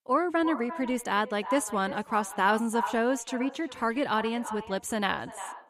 or run a reproduced ad like this one across thousands of shows to reach your target audience with Lips and Ads.